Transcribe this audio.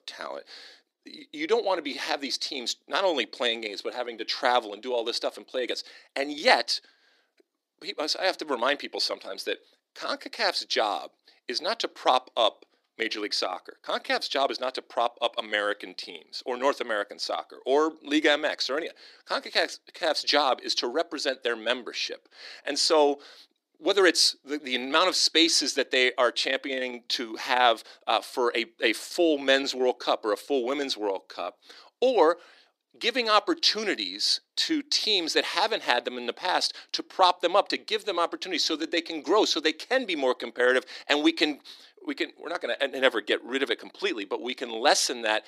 talent, you don't want to be have these teams not only playing games but having to travel and do all this stuff and play against. And yet, I have to remind people sometimes that CONCACAF's job is not to prop up Major League Soccer. CONCACAF's job is not to prop up American teams or North American soccer or League MX or any CONCACAF's job is to represent their membership. And so whether it's the, the amount of spaces that they are championing to have uh, for a, a full Men's World Cup or a full Women's World Cup, or giving opportunities to teams that haven't had them in the past to prop them up, to give them opportunities so that they can grow, so they can be more competitive and we can we can, we're not going to never get rid of it completely, but we can lessen that,